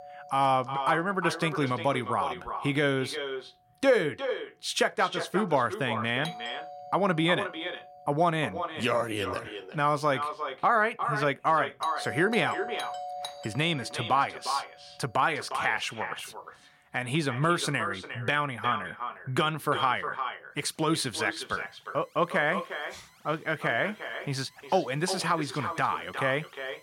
uh, I remember distinctly. My buddy Rob, he goes, "Dude, just checked out this food bar thing, man. I want to be in it. I want in. You're already in there." Now, I was like, all right. He's like, all right, so hear me out. His name is Tobias, Tobias Cashworth. And he's a mercenary, bounty hunter, gun for hire, explosives expert. O- okay. O- okay. And he says, oh, and this is how he's going to die, okay?